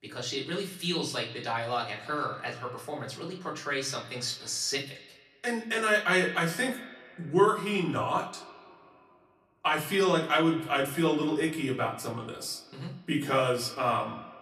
because she, it really feels like the dialogue and her as her performance really portray something specific. And and I I, I think were he not. I feel like I would. I'd feel a little icky about some of this mm-hmm. because, um,